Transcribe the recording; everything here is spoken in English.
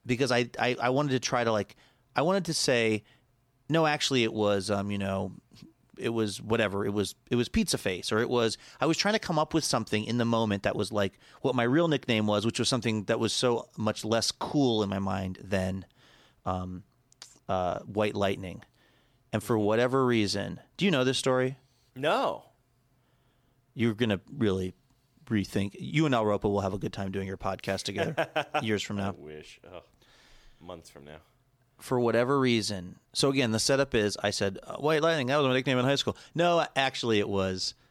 Because I, I, I wanted to try to like I wanted to say no actually it was um you know it was whatever it was it was pizza face or it was I was trying to come up with something in the moment that was like what my real nickname was which was something that was so much less cool in my mind than um, uh, white lightning and for whatever reason do you know this story no you're gonna really. Rethink you and Al will have a good time doing your podcast together years from now. I wish oh, months from now for whatever reason. So again, the setup is: I said, White Lightning." That was my nickname in high school. No, actually, it was.